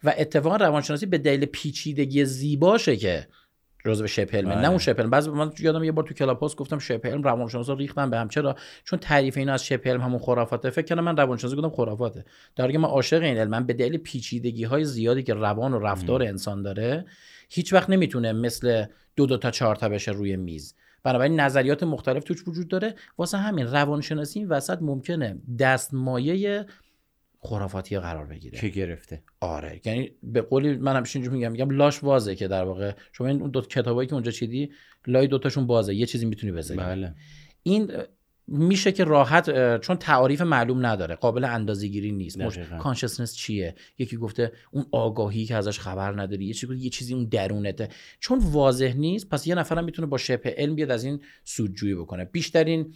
و اتفاقا روانشناسی به دلیل پیچیدگی زیباشه که جزء نه اون شپلم بعضی من یادم یه بار تو کلاب گفتم شپلم روانشناسا رو ریختن به هم چرا چون تعریف این از شپلم همون خرافاته فکر کنم من روانشناسی رو گفتم خرافاته درگه من عاشق این علم من به دلیل پیچیدگی های زیادی که روان و رفتار مم. انسان داره هیچ وقت نمیتونه مثل دو دو تا چهار تا بشه روی میز بنابراین نظریات مختلف توش وجود داره واسه همین روانشناسی وسط ممکنه دستمایه خرافاتی قرار بگیره چه گرفته آره یعنی به قولی منم همش اینجوری میگم میگم لاش بازه که در واقع شما این اون دو کتابایی که اونجا چیدی لای دوتاشون بازه یه چیزی میتونی بزنی بله این میشه که راحت چون تعاریف معلوم نداره قابل اندازه‌گیری نیست کانشسنس چیه یکی گفته اون آگاهی که ازش خبر نداری یه چیزی یه چیزی اون درونته چون واضح نیست پس یه نفرم میتونه با شپل علم بیاد از این سودجویی بکنه بیشترین